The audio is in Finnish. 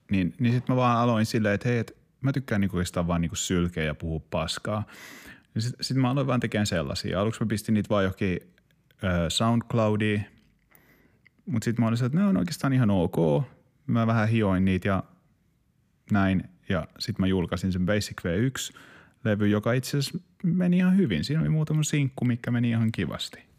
Niin, niin sitten mä vaan aloin silleen, että hei, et mä tykkään niinku oikeastaan vaan niin sylkeä ja puhua paskaa. Sitten sit mä aloin vaan tekemään sellaisia. Aluksi mä pistin niitä vaan johonkin äh, Mutta sitten mä olin että ne on oikeastaan ihan ok. Mä vähän hioin niitä ja näin. Ja sitten mä julkaisin sen Basic V1. Levy, joka itse asiassa meni ihan hyvin. Siinä oli muutama sinkku, mikä meni ihan kivasti.